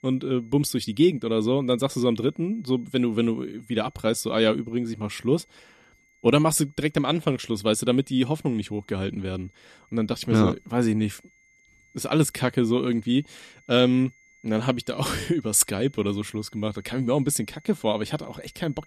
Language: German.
und äh, bummst durch die Gegend oder so. Und dann sagst du so am dritten, so wenn du, wenn du wieder abreist, so, ah ja, übrigens, ich mach Schluss. Oder machst du direkt am Anfang Schluss, weißt du, damit die Hoffnungen nicht hochgehalten werden. Und dann dachte ich mir ja. so, weiß ich nicht, ist alles Kacke so irgendwie. Ähm, und dann habe ich da auch über Skype oder so Schluss gemacht. Da kam mir auch ein bisschen Kacke vor, aber ich hatte auch echt keinen